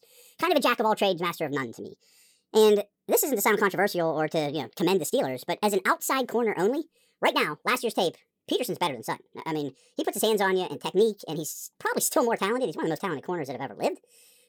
Kind of a jack of all trades, master of none, to me. And this isn't to sound controversial or to you know commend the Steelers, but as an outside corner only, right now, last year's tape, Peterson's better than Sutton. I mean, he puts his hands on you and technique, and he's probably still more talented. He's one of the most talented corners that have ever lived.